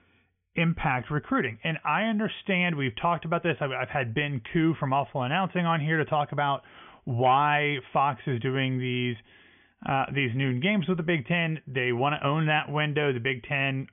impact recruiting. And I understand we've talked about this. I've, I've had Ben Koo from Awful Announcing on here to talk about why Fox is doing these uh, these noon games with the Big Ten. They want to own that window. The Big Ten